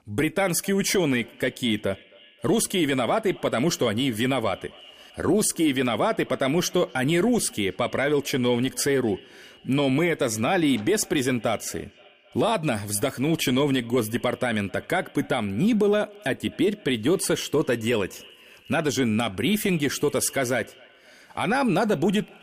Британские ученые какие-то. Русские виноваты, потому что они виноваты. Русские виноваты, потому что они русские, поправил чиновник ЦРУ. Но мы это знали и без презентации. Ладно, вздохнул чиновник Госдепартамента, как бы там ни было, а теперь придется что-то делать. Надо же на брифинге что-то сказать. А нам надо будет